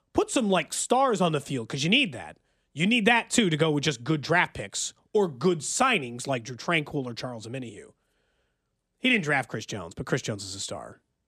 put some like stars on the field, because you need that. You need that too to go with just good draft picks or good signings like Drew Tranquil or Charles Amenyhue. He didn't draft Chris Jones, but Chris Jones is a star.